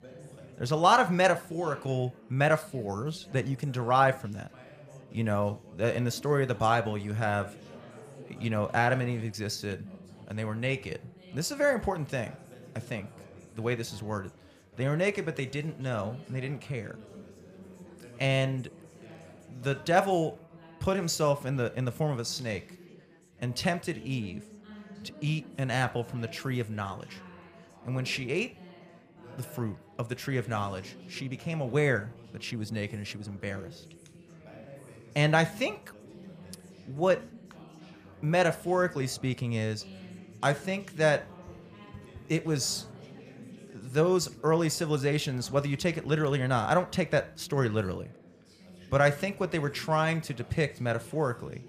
There's a lot of metaphorical metaphors that you can derive from that. You know, in the story of the Bible you have you know Adam and Eve existed and they were naked. And this is a very important thing, I think, the way this is worded. They were naked but they didn't know and they didn't care. And the devil put himself in the in the form of a snake and tempted Eve to eat an apple from the tree of knowledge. And when she ate the fruit of the tree of knowledge, she became aware that she was naked and she was embarrassed. And I think what metaphorically speaking is, I think that it was those early civilizations, whether you take it literally or not, I don't take that story literally, but I think what they were trying to depict metaphorically